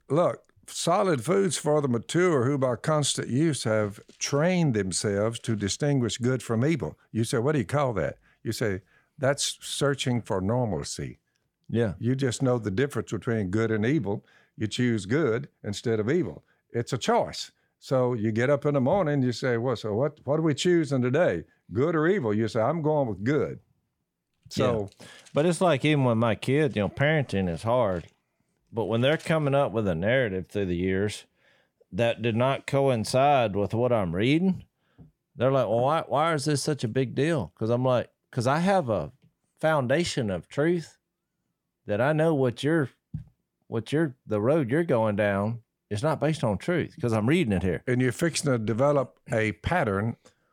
Look. Solid foods for the mature who by constant use have trained themselves to distinguish good from evil. You say, What do you call that? You say, That's searching for normalcy. Yeah. You just know the difference between good and evil. You choose good instead of evil. It's a choice. So you get up in the morning, you say, Well, so what, what are we choosing today? Good or evil? You say, I'm going with good. So, yeah. but it's like even with my kid, you know, parenting is hard. But when they're coming up with a narrative through the years that did not coincide with what I'm reading, they're like, well, why, why is this such a big deal? Because I'm like, because I have a foundation of truth that I know what you're, what you're, the road you're going down is not based on truth because I'm reading it here. And you're fixing to develop a pattern